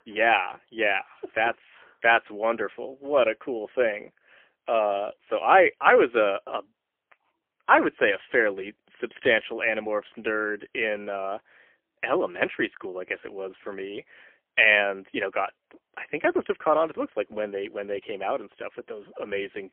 yeah, yeah. That's that's wonderful. What a cool thing. Uh, so I—I I was a—a, a, I would say a fairly substantial animorphs nerd in uh. Elementary school, I guess it was for me, and you know, got. I think I must have caught on to the books like when they when they came out and stuff with those amazing